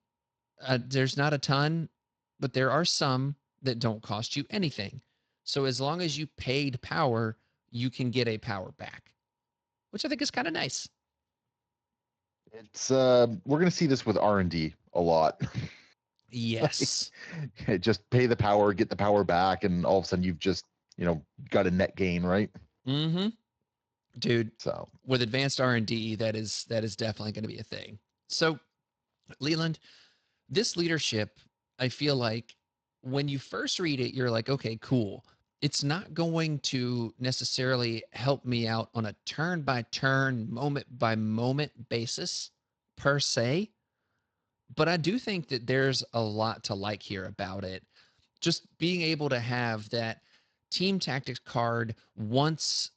Uh, there's not a ton, but there are some that don't cost you anything. So as long as you paid power, you can get a power back, which I think is kind of nice. It's uh, we're gonna see this with R and D a lot. Yes. like, just pay the power, get the power back, and all of a sudden you've just you know got a net gain, right? hmm Dude. So with advanced R and D, that is that is definitely gonna be a thing. So Leland. This leadership, I feel like when you first read it, you're like, okay, cool. It's not going to necessarily help me out on a turn by turn, moment by moment basis, per se. But I do think that there's a lot to like here about it. Just being able to have that team tactics card once